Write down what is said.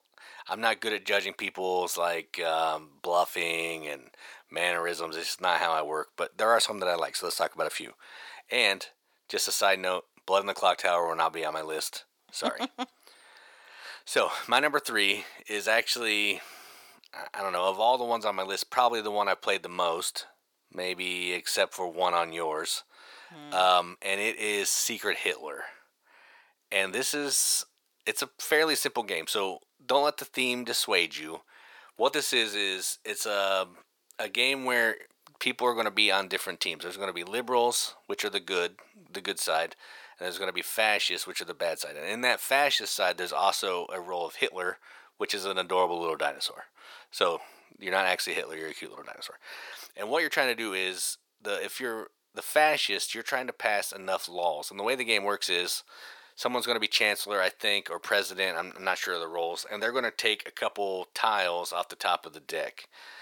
I'm not good at judging people's like um, bluffing and mannerisms. It's just not how I work. But there are some that I like. So let's talk about a few. And just a side note, Blood in the Clock Tower will not be on my list. Sorry. so my number three is actually I don't know of all the ones on my list, probably the one I played the most, maybe except for one on yours. Um, and it is Secret Hitler, and this is it's a fairly simple game. So don't let the theme dissuade you. What this is is it's a a game where people are going to be on different teams. There's going to be liberals, which are the good, the good side, and there's going to be fascists, which are the bad side. And in that fascist side, there's also a role of Hitler, which is an adorable little dinosaur. So you're not actually Hitler; you're a cute little dinosaur. And what you're trying to do is the if you're the fascist, you're trying to pass enough laws. And the way the game works is someone's going to be chancellor, I think, or president, I'm not sure of the roles, and they're going to take a couple tiles off the top of the deck.